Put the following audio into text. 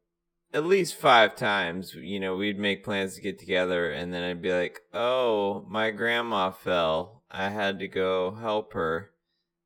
at least five times, you know, we'd make plans to get together and then I'd be like, oh, my grandma fell. I had to go help her.